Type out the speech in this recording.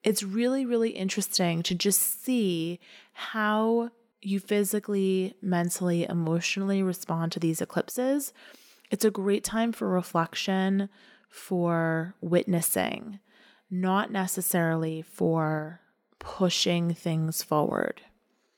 it's really, really interesting to just see how you physically, mentally, emotionally respond to these eclipses. It's a great time for reflection, for witnessing, not necessarily for pushing things forward.